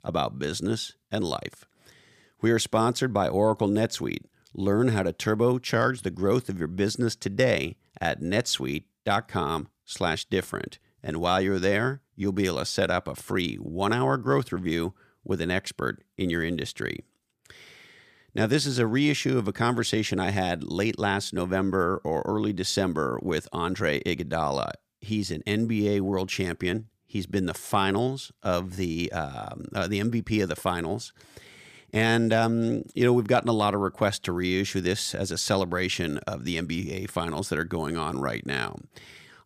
about business and life. We are sponsored by Oracle NetSuite. Learn how to turbocharge the growth of your business today at NetSuite.com slash different. And while you're there, you'll be able to set up a free one-hour growth review with an expert in your industry. Now, this is a reissue of a conversation I had late last November or early December with Andre Igadala. He's an NBA world champion. He's been the finals of the, uh, uh, the MVP of the finals. And, um, you know, we've gotten a lot of requests to reissue this as a celebration of the NBA finals that are going on right now.